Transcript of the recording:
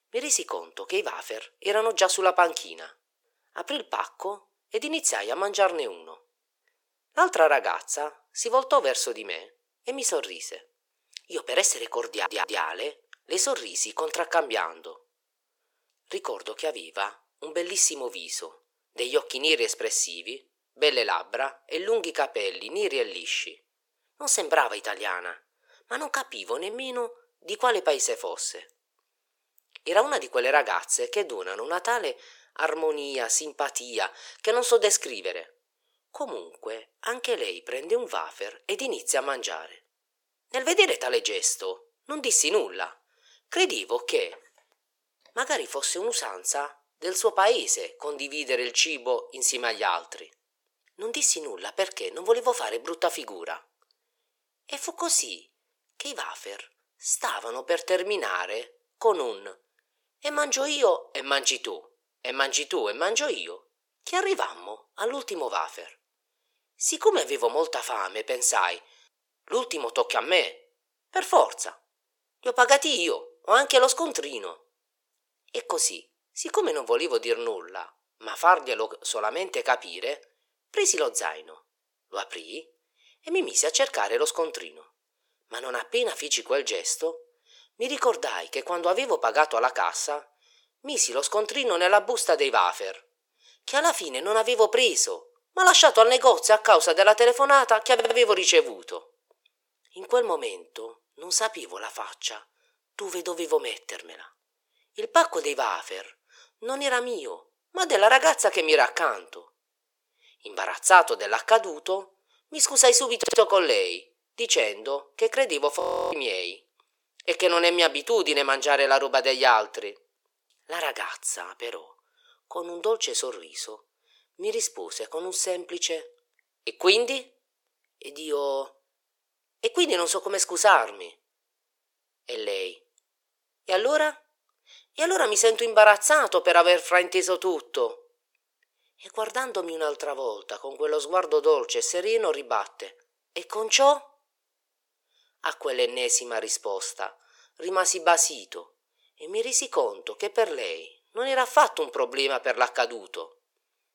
mi resi conto che i wafer erano già sulla panchina. Aprì il pacco ed iniziai a mangiarne uno. L'altra ragazza si voltò verso di me e mi sorrise. Io per essere cordiale le sorrisi contraccambiando. Ricordo che aveva... Un bellissimo viso, degli occhi neri espressivi, belle labbra e lunghi capelli neri e lisci. Non sembrava italiana, ma non capivo nemmeno di quale paese fosse. Era una di quelle ragazze che donano una tale armonia, simpatia, che non so descrivere. Comunque, anche lei prende un wafer ed inizia a mangiare. Nel vedere tale gesto, non dissi nulla, credevo che magari fosse un'usanza del suo paese, condividere il cibo insieme agli altri. Non dissi nulla perché non volevo fare brutta figura. E fu così che i wafer stavano per terminare con un "e mangio io e mangi tu e mangi tu e, mangi tu, e mangio io" che arrivammo all'ultimo wafer. Siccome avevo molta fame, pensai: "L'ultimo tocca a me, per forza. Li ho pagati io, ho anche lo scontrino". E così Siccome non volevo dir nulla ma farglielo solamente capire, presi lo zaino, lo apri e mi misi a cercare lo scontrino. Ma non appena feci quel gesto, mi ricordai che quando avevo pagato alla cassa misi lo scontrino nella busta dei wafer che alla fine non avevo preso ma lasciato al negozio a causa della telefonata che avevo ricevuto. In quel momento non sapevo la faccia dove dovevo mettermela. Il pacco dei wafer non era mio, ma della ragazza che mi raccanto. Imbarazzato dell'accaduto, mi scusai subito con lei, dicendo che credevo fossero i miei e che non è mia abitudine mangiare la roba degli altri. La ragazza, però, con un dolce sorriso, mi rispose con un semplice E quindi? Ed io... E quindi non so come scusarmi? E lei? E allora? E allora mi sento imbarazzato per aver frainteso tutto. E guardandomi un'altra volta con quello sguardo dolce e sereno, ribatte: E con ciò? A quell'ennesima risposta rimasi basito e mi resi conto che per lei non era affatto un problema per l'accaduto.